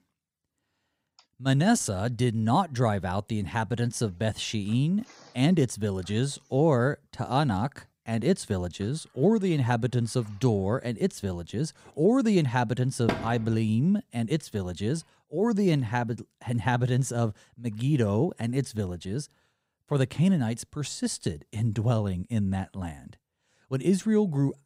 Manasseh did not drive out the inhabitants of Beth Shein and its villages, or Ta'anach and its villages, or the inhabitants of Dor and its villages, or the inhabitants of Iblim and its villages, or the inhabit- inhabitants of Megiddo and its villages, for the Canaanites persisted in dwelling in that land. When Israel grew up,